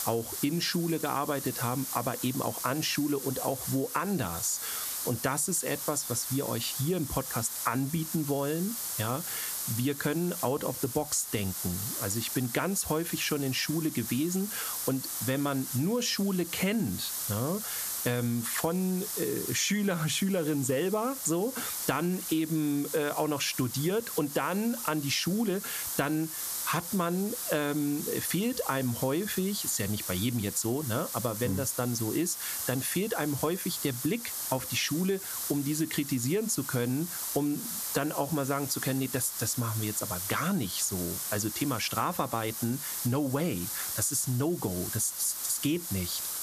auch in Schule gearbeitet haben, aber eben auch an Schule und auch woanders und das ist etwas, was wir euch hier im Podcast anbieten wollen, ja, wir können out of the box denken, also ich bin ganz häufig schon in Schule gewesen und wenn man nur Schule kennt, ne, ähm, von äh, Schüler Schülerin selber so dann eben äh, auch noch studiert und dann an die Schule, dann hat man ähm, fehlt einem häufig, ist ja nicht bei jedem jetzt so, ne? aber wenn hm. das dann so ist, dann fehlt einem häufig der Blick auf die Schule, um diese kritisieren zu können, um dann auch mal sagen zu können nee, das, das machen wir jetzt aber gar nicht so. Also Thema Strafarbeiten no way, das ist no go, das, das, das geht nicht.